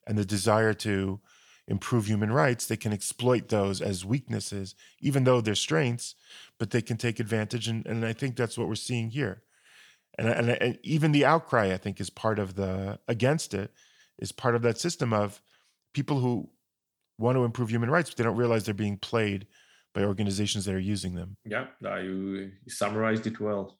and the desire to Improve human rights; they can exploit those as weaknesses, even though they're strengths. But they can take advantage, and, and I think that's what we're seeing here. And, and, and even the outcry, I think, is part of the against it, is part of that system of people who want to improve human rights, but they don't realize they're being played by organizations that are using them. Yeah, you summarized it well.